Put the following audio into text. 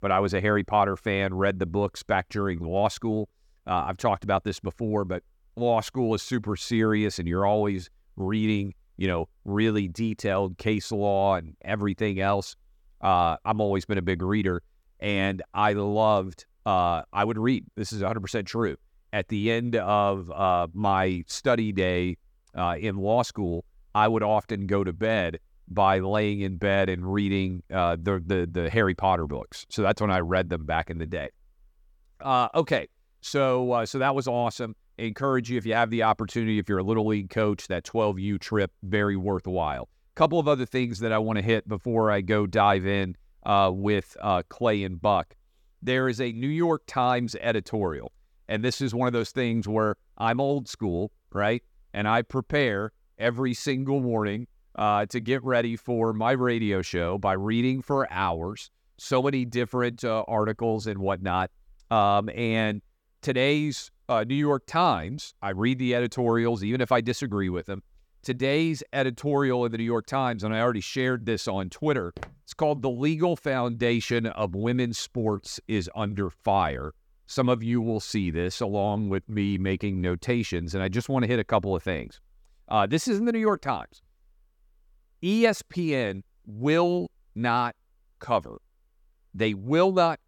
But I was a Harry Potter fan, read the books back during law school. Uh, I've talked about this before, but law school is super serious and you're always reading you know really detailed case law and everything else. Uh, I've always been a big reader and I loved uh, I would read this is 100% true. At the end of uh, my study day uh, in law school, I would often go to bed by laying in bed and reading uh, the, the, the Harry Potter books. So that's when I read them back in the day. Uh, okay, so uh, so that was awesome. Encourage you, if you have the opportunity, if you're a Little League coach, that 12U trip, very worthwhile. A couple of other things that I want to hit before I go dive in uh, with uh, Clay and Buck. There is a New York Times editorial, and this is one of those things where I'm old school, right, and I prepare every single morning uh, to get ready for my radio show by reading for hours so many different uh, articles and whatnot. Um, and today's... Uh, New York Times, I read the editorials, even if I disagree with them, today's editorial of the New York Times, and I already shared this on Twitter, it's called The Legal Foundation of Women's Sports is Under Fire. Some of you will see this, along with me making notations, and I just want to hit a couple of things. Uh, this is in the New York Times. ESPN will not cover, they will not